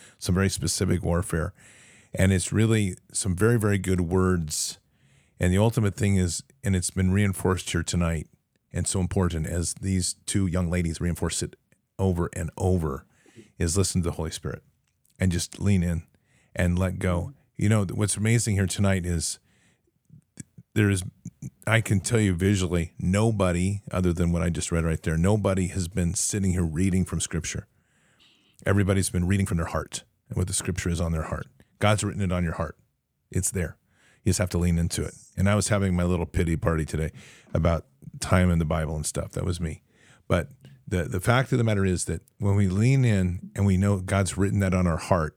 some very specific warfare, and it's really some very very good words. And the ultimate thing is, and it's been reinforced here tonight, and so important as these two young ladies reinforce it over and over, is listen to the Holy Spirit, and just lean in and let go you know what's amazing here tonight is there is i can tell you visually nobody other than what i just read right there nobody has been sitting here reading from scripture everybody's been reading from their heart and what the scripture is on their heart god's written it on your heart it's there you just have to lean into it and i was having my little pity party today about time in the bible and stuff that was me but the, the fact of the matter is that when we lean in and we know god's written that on our heart